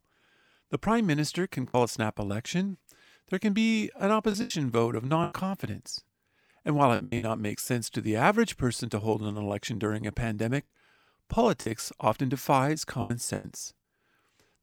The prime minister can call a snap election. There can be an opposition vote of non confidence. And while it may not make sense to the average person to hold an election during a pandemic, politics often defies common sense.